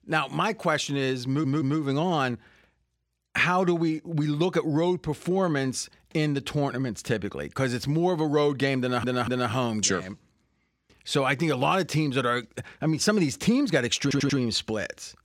Now my question is, moving on, how do we we look at road performance in the tournaments typically? Because it's more of a road game than a home sure. game. So I think a lot of teams that are, I mean, some of these teams got extreme splits,